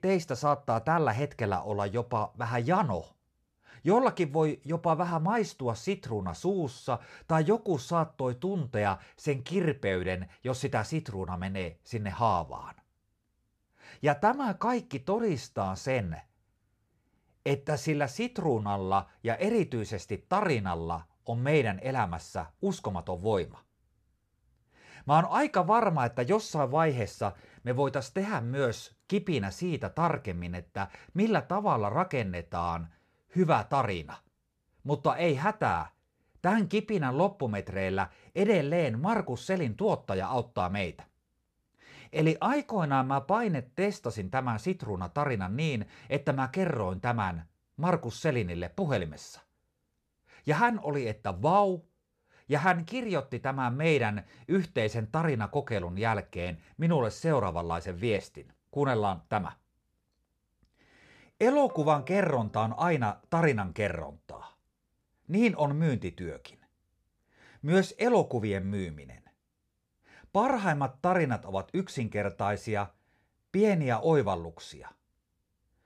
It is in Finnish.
teistä saattaa tällä hetkellä olla jopa vähän jano. Jollakin voi jopa vähän maistua sitruuna suussa, tai joku saattoi tuntea sen kirpeyden, jos sitä sitruuna menee sinne haavaan. Ja tämä kaikki todistaa sen, että sillä sitruunalla ja erityisesti tarinalla, on meidän elämässä uskomaton voima. Mä oon aika varma, että jossain vaiheessa me voitais tehdä myös kipinä siitä tarkemmin, että millä tavalla rakennetaan hyvä tarina. Mutta ei hätää, tämän kipinän loppumetreillä edelleen Markus Selin tuottaja auttaa meitä. Eli aikoinaan mä testasin tämän sitruunatarinan niin, että mä kerroin tämän Markus Selinille puhelimessa. Ja hän oli, että vau, wow, ja hän kirjoitti tämän meidän yhteisen tarinakokeilun jälkeen minulle seuraavanlaisen viestin. Kuunnellaan tämä. Elokuvan kerronta on aina tarinan kerrontaa. Niin on myyntityökin. Myös elokuvien myyminen. Parhaimmat tarinat ovat yksinkertaisia, pieniä oivalluksia.